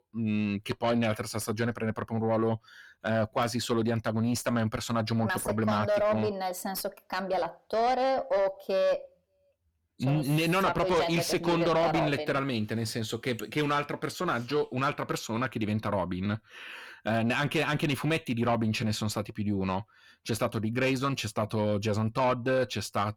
che poi nella terza stagione prende proprio un ruolo eh, quasi solo di antagonista, ma è un personaggio molto problematico. Ma secondo problematico. Robin nel senso che cambia l'attore o che... Cioè, ne, no, no, proprio il secondo Robin, Robin, letteralmente, nel senso che è un altro personaggio, un'altra persona che diventa Robin. Eh, ne, anche, anche nei fumetti di Robin ce ne sono stati più di uno: c'è stato Dick Grayson, c'è stato Jason Todd, c'è